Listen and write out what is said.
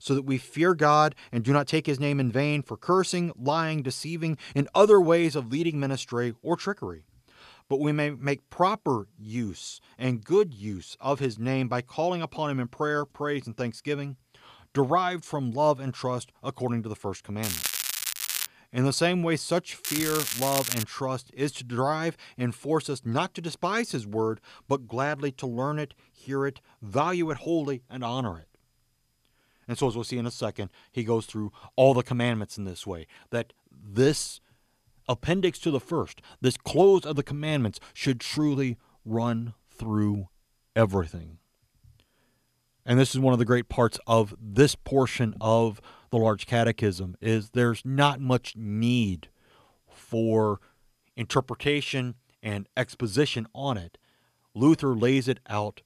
so that we fear god and do not take his name in vain for cursing lying deceiving and other ways of leading ministry or trickery but we may make proper use and good use of his name by calling upon him in prayer praise and thanksgiving derived from love and trust according to the first commandment in the same way, such fear, love, and trust is to drive and force us not to despise his word, but gladly to learn it, hear it, value it wholly, and honor it. And so, as we'll see in a second, he goes through all the commandments in this way that this appendix to the first, this close of the commandments, should truly run through everything. And this is one of the great parts of this portion of the large catechism is there's not much need for interpretation and exposition on it luther lays it out